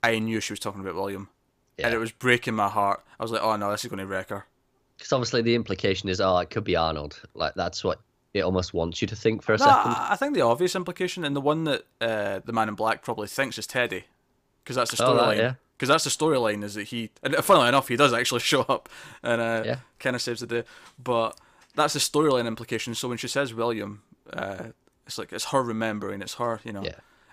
i knew she was talking about william yeah. and it was breaking my heart i was like oh no this is going to wreck her because obviously the implication is oh it could be arnold like that's what it almost wants you to think for a no, second i think the obvious implication and the one that uh the man in black probably thinks is teddy because that's the story oh, right, yeah that's the storyline—is that he? And funnily enough, he does actually show up and uh, yeah. kind of saves the day. But that's the storyline implication. So when she says William, uh, it's like it's her remembering. It's her, you know.